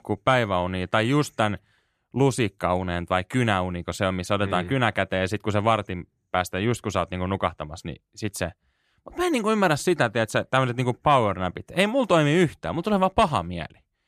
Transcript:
päiväunia. Tai just tämän lusikkauneen tai kynäuniin, kun se on missä otetaan mm. kynäkäteen. Ja sitten kun se vartin päästään, just kun sä oot niin nukahtamassa, niin sit se mä en niinku ymmärrä sitä, että sä tämmöiset niinku power napit. Ei mulla toimi yhtään, mulla tulee vaan paha mieli.